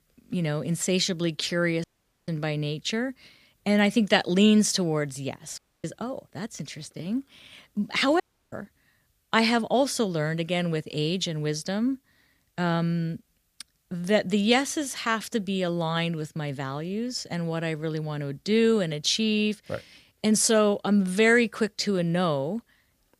you know, insatiably curious person by nature. And I think that leans towards yes, is, oh, that's interesting. However, I have also learned, again, with age and wisdom, um, that the yeses have to be aligned with my values and what I really want to do and achieve. Right. And so I'm very quick to a no